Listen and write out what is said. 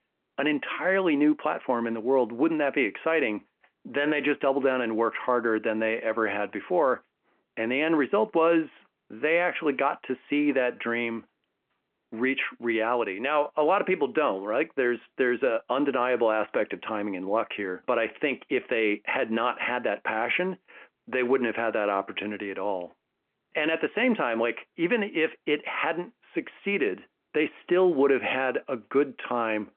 an entirely new platform in the world wouldn't that be exciting then they just doubled down and worked harder than they ever had before and the end result was they actually got to see that dream reach reality now a lot of people don't right there's there's an undeniable aspect of timing and luck here but i think if they had not had that passion they wouldn't have had that opportunity at all and at the same time like even if it hadn't succeeded they still would have had a good time